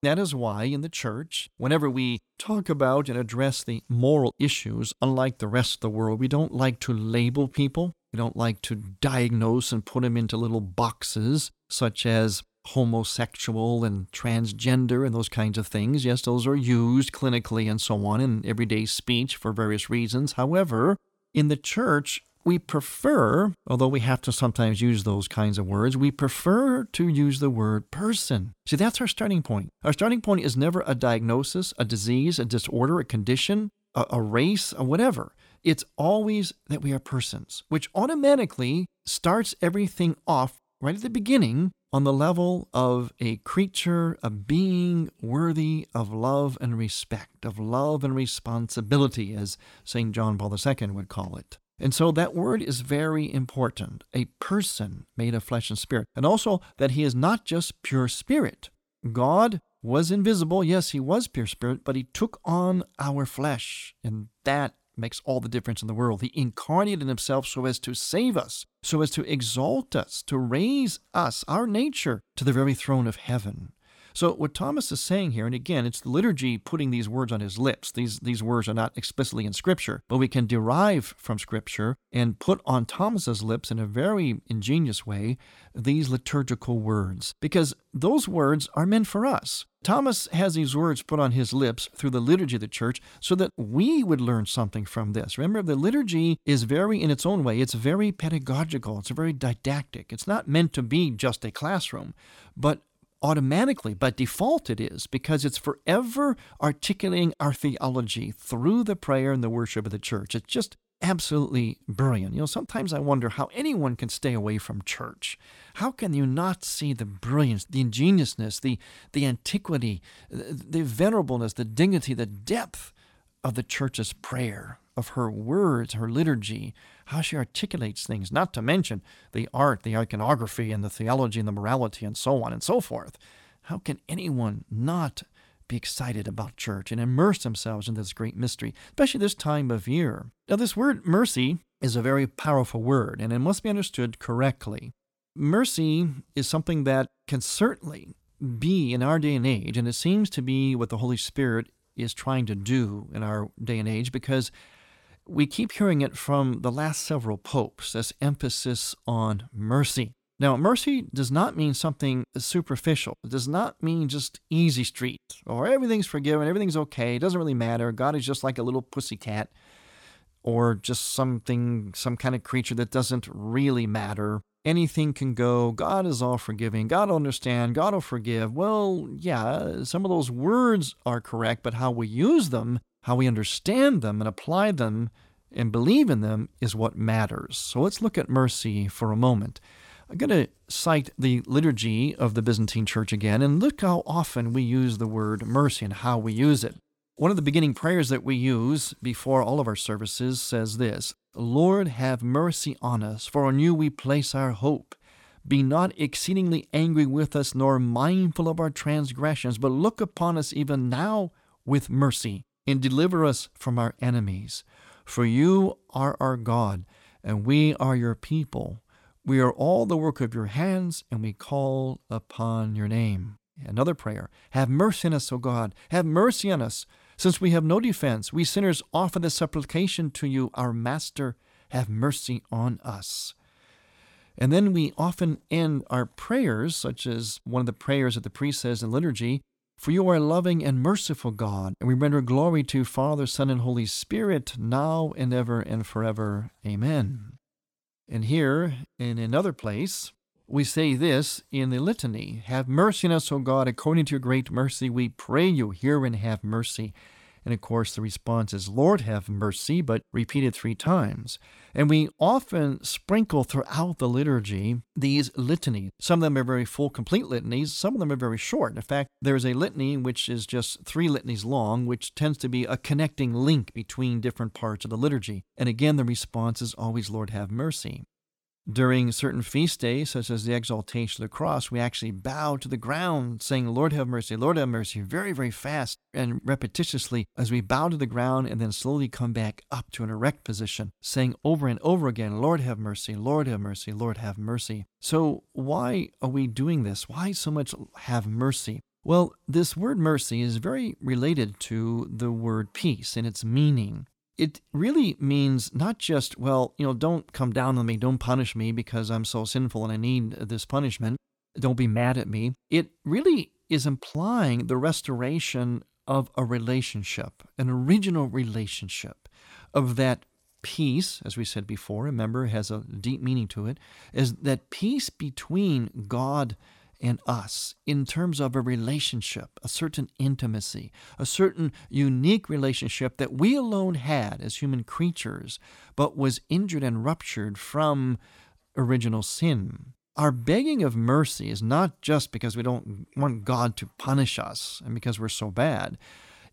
That is why in the church, whenever we Talk about and address the moral issues. Unlike the rest of the world, we don't like to label people. We don't like to diagnose and put them into little boxes, such as homosexual and transgender and those kinds of things. Yes, those are used clinically and so on in everyday speech for various reasons. However, in the church, we prefer although we have to sometimes use those kinds of words we prefer to use the word person see that's our starting point our starting point is never a diagnosis a disease a disorder a condition a race or whatever it's always that we are persons which automatically starts everything off right at the beginning on the level of a creature a being worthy of love and respect of love and responsibility as st john paul ii would call it and so that word is very important, a person made of flesh and spirit. And also that he is not just pure spirit. God was invisible. Yes, he was pure spirit, but he took on our flesh. And that makes all the difference in the world. He incarnated in himself so as to save us, so as to exalt us, to raise us, our nature, to the very throne of heaven. So what Thomas is saying here, and again, it's the liturgy putting these words on his lips. These these words are not explicitly in Scripture, but we can derive from Scripture and put on Thomas's lips in a very ingenious way these liturgical words, because those words are meant for us. Thomas has these words put on his lips through the liturgy of the Church, so that we would learn something from this. Remember, the liturgy is very, in its own way, it's very pedagogical, it's very didactic. It's not meant to be just a classroom, but Automatically, by default, it is because it's forever articulating our theology through the prayer and the worship of the church. It's just absolutely brilliant. You know, sometimes I wonder how anyone can stay away from church. How can you not see the brilliance, the ingeniousness, the, the antiquity, the, the venerableness, the dignity, the depth of the church's prayer? of her words, her liturgy, how she articulates things, not to mention the art, the iconography and the theology and the morality and so on and so forth. How can anyone not be excited about church and immerse themselves in this great mystery, especially this time of year? Now this word mercy is a very powerful word and it must be understood correctly. Mercy is something that can certainly be in our day and age and it seems to be what the holy spirit is trying to do in our day and age because we keep hearing it from the last several popes, this emphasis on mercy. Now, mercy does not mean something superficial. It does not mean just easy street or everything's forgiven, everything's okay, it doesn't really matter. God is just like a little pussycat or just something, some kind of creature that doesn't really matter. Anything can go. God is all forgiving. God will understand. God will forgive. Well, yeah, some of those words are correct, but how we use them. How we understand them and apply them and believe in them is what matters. So let's look at mercy for a moment. I'm going to cite the liturgy of the Byzantine church again and look how often we use the word mercy and how we use it. One of the beginning prayers that we use before all of our services says this Lord, have mercy on us, for on you we place our hope. Be not exceedingly angry with us, nor mindful of our transgressions, but look upon us even now with mercy. And deliver us from our enemies. For you are our God, and we are your people. We are all the work of your hands, and we call upon your name. Another prayer Have mercy on us, O God. Have mercy on us. Since we have no defense, we sinners offer the supplication to you, our Master. Have mercy on us. And then we often end our prayers, such as one of the prayers that the priest says in liturgy. For you are a loving and merciful God, and we render glory to Father, Son, and Holy Spirit, now and ever and forever. Amen. And here, in another place, we say this in the litany. Have mercy on us, O God, according to your great mercy. We pray you, hear and have mercy. And of course, the response is, Lord have mercy, but repeated three times. And we often sprinkle throughout the liturgy these litanies. Some of them are very full, complete litanies, some of them are very short. In fact, there's a litany which is just three litanies long, which tends to be a connecting link between different parts of the liturgy. And again, the response is always, Lord have mercy. During certain feast days, such as the exaltation of the cross, we actually bow to the ground saying, Lord, have mercy, Lord, have mercy, very, very fast and repetitiously as we bow to the ground and then slowly come back up to an erect position, saying over and over again, Lord, have mercy, Lord, have mercy, Lord, have mercy. So, why are we doing this? Why so much have mercy? Well, this word mercy is very related to the word peace in its meaning it really means not just well you know don't come down on me don't punish me because i'm so sinful and i need this punishment don't be mad at me it really is implying the restoration of a relationship an original relationship of that peace as we said before remember has a deep meaning to it is that peace between god. In us, in terms of a relationship, a certain intimacy, a certain unique relationship that we alone had as human creatures, but was injured and ruptured from original sin. Our begging of mercy is not just because we don't want God to punish us and because we're so bad,